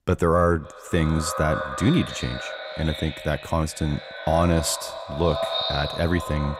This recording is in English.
But there are things that do need to change. And I think that constant, honest look at everything,